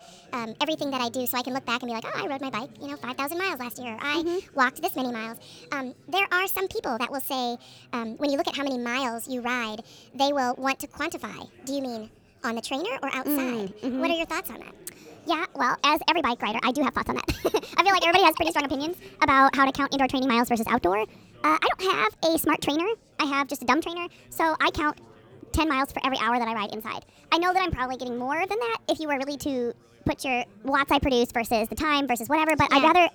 um, everything that I do so I can look back and be like, oh, I rode my bike, you know, 5,000 miles last year, or I mm-hmm. walked this many miles. Um, there are some people that will say, um, when you look at how many miles you ride, they will want to quantify. Do you mean on the trainer or outside? Mm-hmm. What are your thoughts on that? Yeah, well, as every bike rider, I do have thoughts on that. I feel like everybody has pretty strong opinions about how to count indoor training miles versus outdoor. Uh, I don't have a smart trainer, I have just a dumb trainer. So I count 10 miles for every hour that I ride inside. I know that I'm probably getting more than that if you were really to put your watts I produce versus the time versus whatever. But yeah. I'd rather